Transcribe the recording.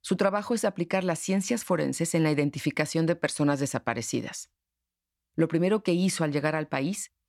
Su trabajo es aplicar las ciencias forenses en la identificación de personas desaparecidas. Lo primero que hizo al llegar al país